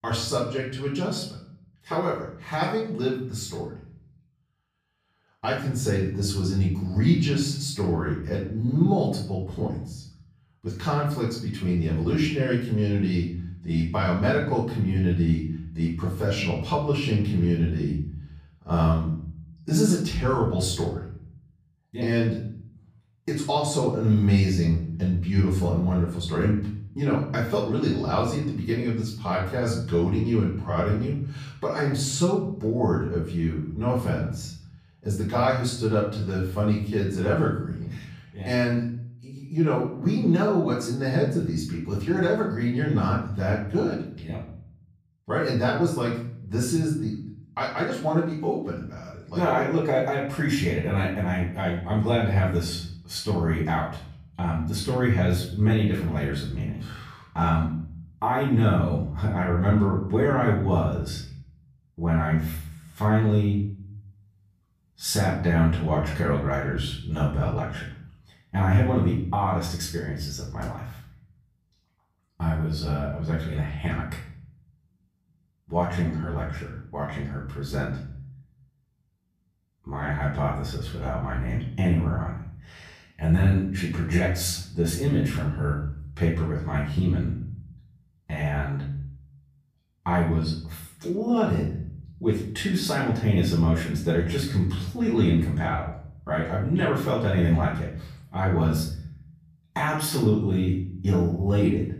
are subject to adjustment. However, having lived the story, I can say that this was an egregious story at multiple points with conflicts between the evolutionary community, the biomedical community, the professional publishing community. Um this is a terrible story. Yeah. And it's also an amazing and beautiful and wonderful story. And you know, I felt really lousy at the beginning of this podcast goading you and prodding you, but I am so bored of you. No offense. As the guy who stood up to the funny kids at Evergreen. yeah. And you know, we know what's in the heads of these people. If you're at Evergreen, you're not that good. Yep. Right? And that was like this is the I just want to be open about it. Like- no, I, look, I, I appreciate it, and I and I, I I'm glad to have this story out. Um, the story has many different layers of meaning. Um, I know, I remember where I was when I finally sat down to watch Carol Greider's Nobel lecture, and I had one of the oddest experiences of my life. I was uh, I was actually in a hammock. Watching her lecture, watching her present my hypothesis without my name anywhere on it. And then she projects this image from her paper with Mike Heeman. And I was flooded with two simultaneous emotions that are just completely incompatible, right? I've never felt anything like it. I was absolutely elated.